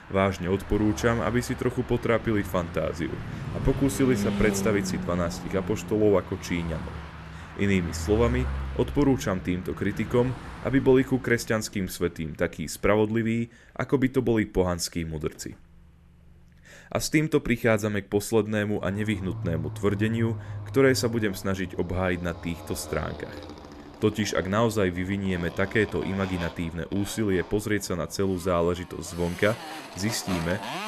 vážne odporúčam, aby si trochu potrápili fantáziu a pokúsili sa predstaviť si 12 apoštolov ako Číňanov. Inými slovami, odporúčam týmto kritikom, aby boli ku kresťanským svetím takí spravodliví, ako by to boli pohanskí mudrci. A s týmto prichádzame k poslednému a nevyhnutnému tvrdeniu, ktoré sa budem snažiť obhájiť na týchto stránkach. Totiž ak naozaj vyvinieme takéto imaginatívne úsilie pozrieť sa na celú záležitosť zvonka, zistíme,